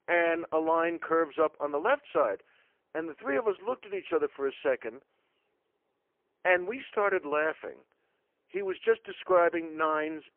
and a line curves up on the left side. And the three of us looked at each other for a second and we started laughing. He was just describing nines